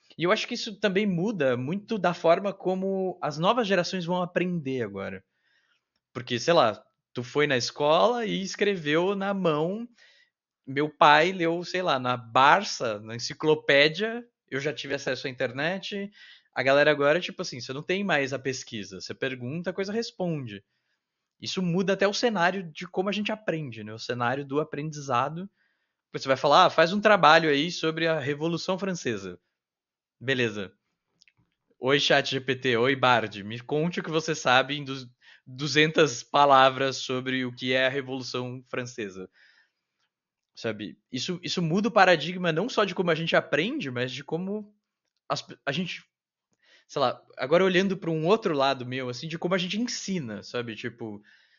E eu acho que isso também muda muito da forma como as novas gerações vão aprender agora. Porque, sei lá... Tu foi na escola e escreveu na mão... Meu pai leu, sei lá... Na Barça, na enciclopédia... Eu já tive acesso à internet... A galera agora, tipo assim, você não tem mais a pesquisa. Você pergunta, a coisa responde. Isso muda até o cenário de como a gente aprende, né? O cenário do aprendizado. Você vai falar, ah, faz um trabalho aí sobre a Revolução Francesa. Beleza. Oi, chat GPT. Oi, Bard. Me conte o que você sabe em 200 palavras sobre o que é a Revolução Francesa. Sabe? Isso, isso muda o paradigma não só de como a gente aprende, mas de como as, a gente... Sei lá, agora olhando para um outro lado meu, assim, de como a gente ensina, sabe? Tipo, é,